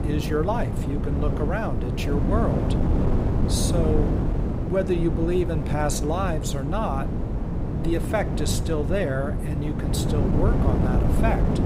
is your life. You can look around, it's your world. So, whether you believe in past lives or not, the effect is still there, and you can still work on that effect,